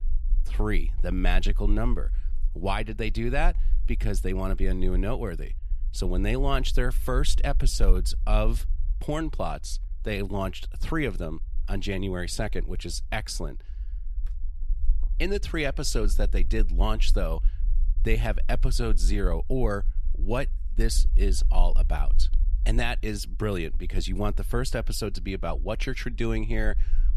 three. the magical number. why did they do that? because they want to be a new and noteworthy. so when they launched their first episodes of porn plots, they launched three of them. On January 2nd, which is excellent. In the three episodes that they did launch, though, they have episode zero or what this is all about. And that is brilliant because you want the first episode to be about what you're doing here,